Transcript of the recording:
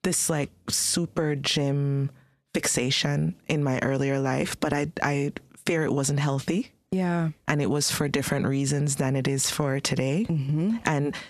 this like super gym fixation in my earlier life, but I I fear it wasn't healthy. Yeah, and it was for different reasons than it is for today. Mm-hmm. And